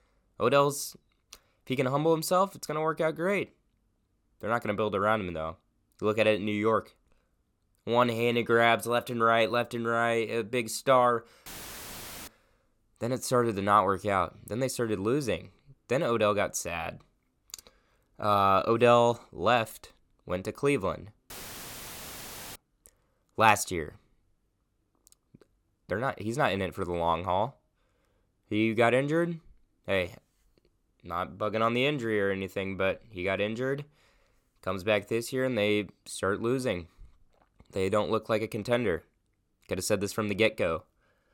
Odell's if he can humble himself, it's going to work out great. They're not going to build around him, though. Look at it in New York. One-handed grabs left and right, left and right. A big star Then it started to not work out. Then they started losing. Then Odell got sad. Uh, Odell left, went to Cleveland. last year. They're not. He's not in it for the long haul. He got injured. Hey, not bugging on the injury or anything, but he got injured. Comes back this year and they start losing. They don't look like a contender. Could have said this from the get go.